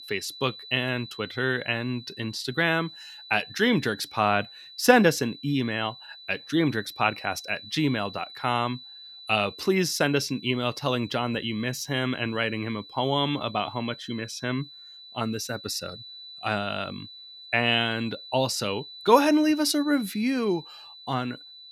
Facebook and Twitter and Instagram at Dream Jerks Pod. Send us an email at dreamjerkspodcast at gmail.com. Uh, please send us an email telling John that you miss him and writing him a poem about how much you miss him on this episode. Um, and also, go ahead and leave us a review on...